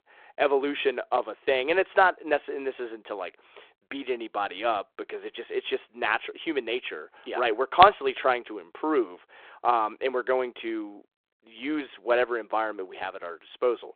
Evolution of a thing and it's not and this isn't to like beat anybody up because it just it's just natural human nature yeah. right we're constantly trying to improve um, and we're going to use whatever environment we have at our disposal